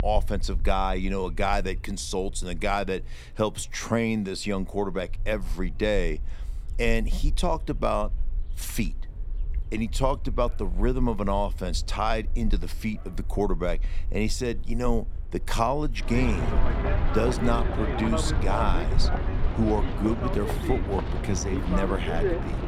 offensive guy. You know, a guy that consults and a guy that helps train this young quarterback every day. And he talked about feet. And he talked about the rhythm of an offense tied into the feet of the quarterback. And he said, you know, the college game does not produce guys who are good with their footwork because they've never had to be.